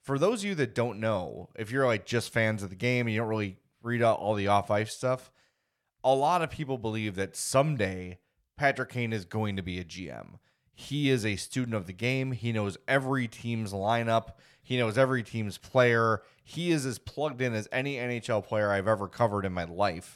For those of you that don't know, if you're like just fans of the game and you don't really read out all the off-ice stuff, a lot of people believe that someday Patrick Kane is going to be a GM. He is a student of the game, he knows every team's lineup, he knows every team's player. He is as plugged in as any NHL player I've ever covered in my life,